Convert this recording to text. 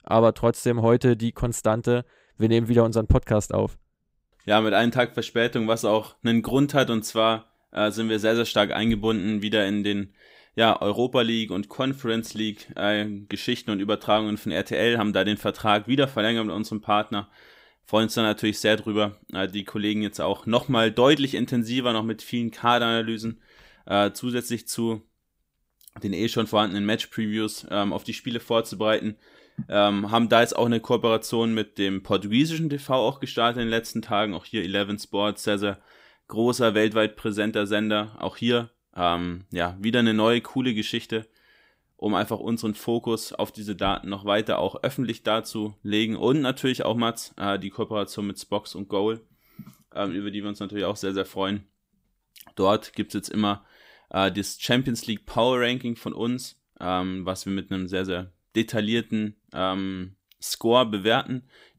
aber trotzdem heute die Konstante. Wir nehmen wieder unseren Podcast auf. Ja, mit einem Tag Verspätung, was auch einen Grund hat. Und zwar äh, sind wir sehr, sehr stark eingebunden wieder in den ja, Europa League und Conference League äh, Geschichten und Übertragungen von RTL haben da den Vertrag wieder verlängert mit unserem Partner. Freuen uns dann natürlich sehr drüber. Äh, die Kollegen jetzt auch noch mal deutlich intensiver, noch mit vielen Kaderanalysen äh, zusätzlich zu den eh schon vorhandenen Match Previews äh, auf die Spiele vorzubereiten. Ähm, haben da jetzt auch eine Kooperation mit dem portugiesischen TV auch gestartet in den letzten Tagen? Auch hier 11 Sports, sehr, sehr großer, weltweit präsenter Sender. Auch hier ähm, ja, wieder eine neue, coole Geschichte, um einfach unseren Fokus auf diese Daten noch weiter auch öffentlich darzulegen. Und natürlich auch, Mats, äh, die Kooperation mit Spox und Goal, äh, über die wir uns natürlich auch sehr, sehr freuen. Dort gibt es jetzt immer äh, das Champions League Power Ranking von uns, äh, was wir mit einem sehr, sehr Detaillierten ähm, Score bewerten,